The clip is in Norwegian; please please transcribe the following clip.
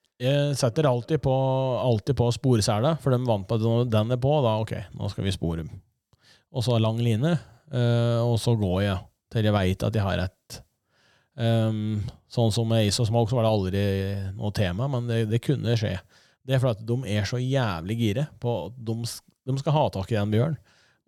jeg setter alltid, på, alltid på sporsære, for vant på, den er på, da, ok, nå skal vi spore. og og lang line og så går jeg. Eller jeg veit at de har et um, sånn som I så smått var det aldri noe tema, men det, det kunne skje. Det er fordi at de er så jævlig gire på at de, de skal ha tak i en bjørn.